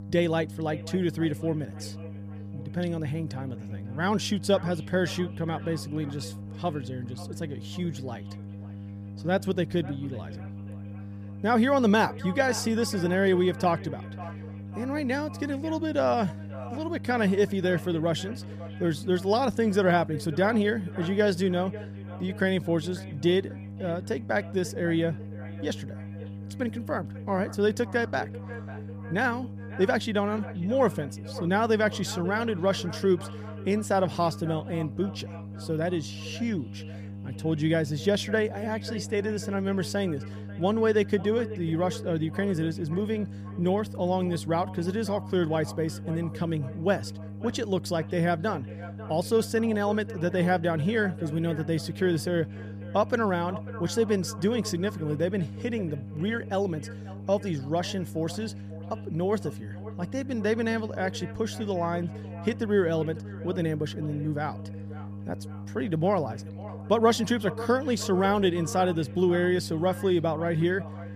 daylight for like two to three to four minutes depending on the hang time of the thing the round shoots up has a parachute come out basically and just hovers there and just it's like a huge light so that's what they could be utilizing now here on the map, you guys see this is an area we have talked about. And right now it's getting a little bit uh a little bit kind of iffy there for the Russians. There's there's a lot of things that are happening. So down here, as you guys do know, the Ukrainian forces did uh, take back this area yesterday. It's been confirmed. All right, so they took that back. Now, they've actually done on more offensives. So now they've actually surrounded Russian troops inside of Hostomel and Bucha. So that is huge. I told you guys this yesterday. I actually stated this and I remember saying this. One way they could do it, the Rus- or the Ukrainians it is, is moving north along this route because it is all cleared white space and then coming west, which it looks like they have done. Also sending an element that they have down here because we know that they secure this area up and around, which they've been doing significantly. They've been hitting the rear elements of these Russian forces up north of here. Like they've been, they've been able to actually push through the lines, hit the rear element with an ambush and then move out. That's pretty demoralizing. But Russian troops are currently surrounded inside of this blue area, so roughly about right here,